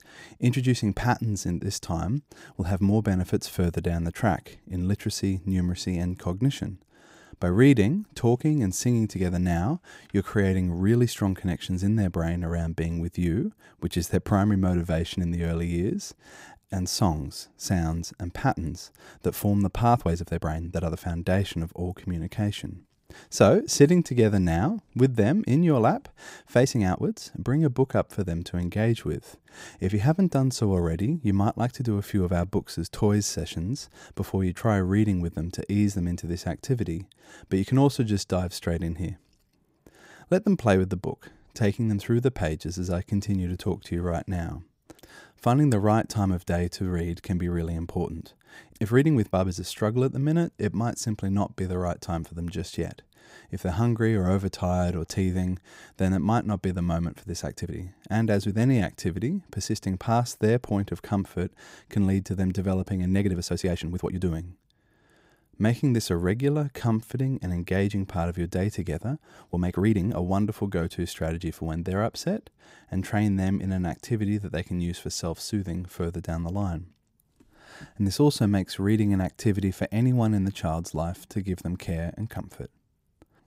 introducing patterns in this time will have more benefits further down the track in literacy, numeracy, and cognition. By reading, talking, and singing together now, you're creating really strong connections in their brain around being with you, which is their primary motivation in the early years, and songs, sounds, and patterns that form the pathways of their brain that are the foundation of all communication. So, sitting together now, with them in your lap, facing outwards, bring a book up for them to engage with. If you haven't done so already, you might like to do a few of our books as toys sessions before you try reading with them to ease them into this activity, but you can also just dive straight in here. Let them play with the book, taking them through the pages as I continue to talk to you right now. Finding the right time of day to read can be really important. If reading with Bub is a struggle at the minute, it might simply not be the right time for them just yet. If they're hungry or overtired or teething, then it might not be the moment for this activity. And as with any activity, persisting past their point of comfort can lead to them developing a negative association with what you're doing. Making this a regular, comforting, and engaging part of your day together will make reading a wonderful go to strategy for when they're upset and train them in an activity that they can use for self soothing further down the line. And this also makes reading an activity for anyone in the child's life to give them care and comfort.